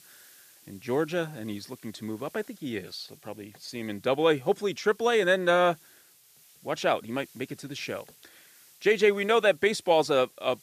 in Georgia, and he's looking to move up. I think he is. I'll probably see him in double A, hopefully triple A, and then uh, watch out. He might make it to the show. JJ, we know that baseball is a, a